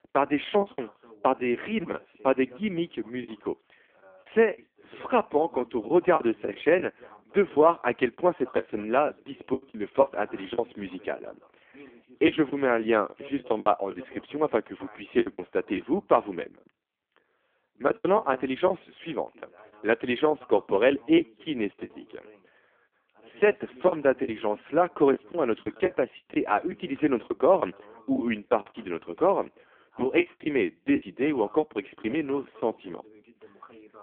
par des chansons, par des rimes, par des gimmicks musicaux. C'est frappant quand on regarde sa chaîne de voir à quel point cette personne-là dispose d'une forte intelligence musicale. Et je vous mets un lien juste en bas en description afin que vous puissiez le constater vous, par vous-même. Maintenant, intelligence suivante l'intelligence corporelle et kinesthésique. Cette forme d'intelligence-là correspond à notre capacité à utiliser notre corps, ou une partie de notre corps, pour exprimer des idées ou encore pour exprimer nos sentiments.